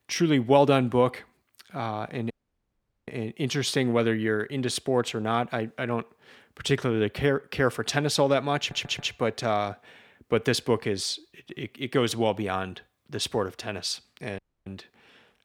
truly well done book uh, and, and interesting whether you're into sports or not i I don't particularly care care for tennis all that much but uh, but this book is it, it goes well beyond the sport of tennis and